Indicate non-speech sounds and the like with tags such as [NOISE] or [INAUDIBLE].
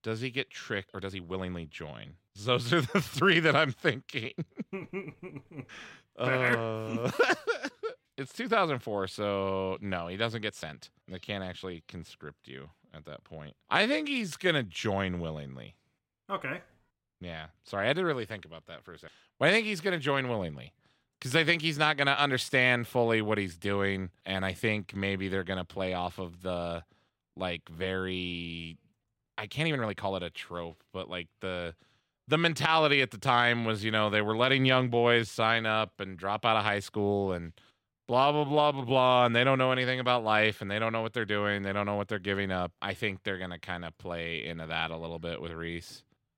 Does he get tricked, or does he willingly join? Those are the three that I'm thinking. [LAUGHS] Uh, [LAUGHS] [LAUGHS] it's 2004 so no he doesn't get sent they can't actually conscript you at that point i think he's gonna join willingly okay yeah sorry i didn't really think about that for a second but i think he's gonna join willingly because i think he's not gonna understand fully what he's doing and i think maybe they're gonna play off of the like very i can't even really call it a trope but like the the mentality at the time was, you know, they were letting young boys sign up and drop out of high school and blah, blah, blah, blah, blah, and they don't know anything about life and they don't know what they're doing. They don't know what they're giving up. I think they're gonna kinda play into that a little bit with Reese.